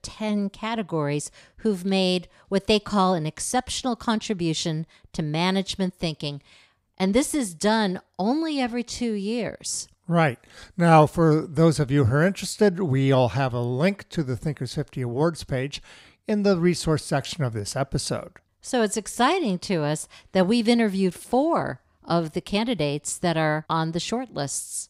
10 categories who've made what they call an exceptional contribution to management thinking. And this is done only every two years. Right. Now, for those of you who are interested, we all have a link to the Thinkers 50 Awards page in the resource section of this episode. So it's exciting to us that we've interviewed four of the candidates that are on the shortlists.